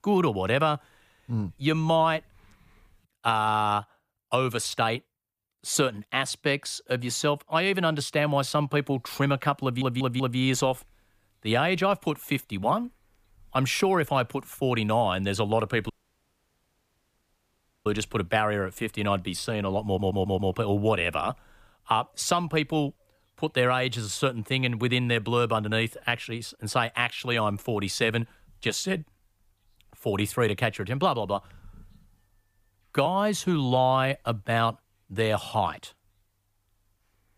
good or whatever. Mm. You might uh, overstate certain aspects of yourself. I even understand why some people trim a couple of years off. The age I've put fifty-one. I'm sure if I put forty-nine, there's a lot of people who just put a barrier at fifty, and I'd be seeing a lot more people, or whatever. Uh, some people put their age as a certain thing, and within their blurb underneath, actually, and say, actually, I'm forty-seven. Just said forty-three to catch your attention. Blah blah blah. Guys who lie about their height.